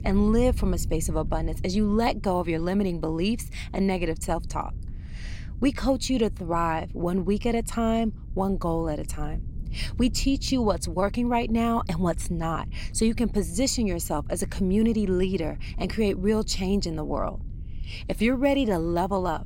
and live from a space of abundance as you let go of your limiting beliefs and negative self talk. We coach you to thrive one week at a time, one goal at a time. We teach you what's working right now and what's not, so you can position yourself as a community leader and create real change in the world. If you're ready to level